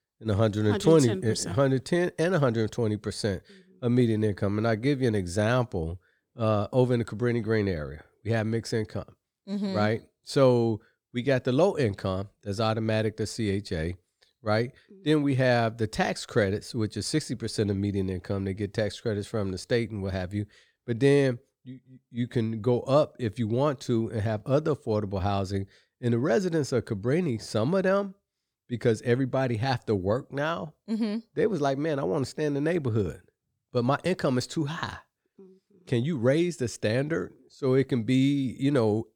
and 120 and 110 and 120% mm-hmm. of median income. And I'll give you an example. Uh, over in the Cabrini Green area, we have mixed income, mm-hmm. right? So we got the low income that's automatic the CHA, right? Mm-hmm. Then we have the tax credits, which is sixty percent of median income. They get tax credits from the state and what have you. But then you, you can go up if you want to and have other affordable housing. And the residents of Cabrini, some of them, because everybody have to work now, mm-hmm. they was like, "Man, I want to stay in the neighborhood, but my income is too high." can you raise the standard so it can be you know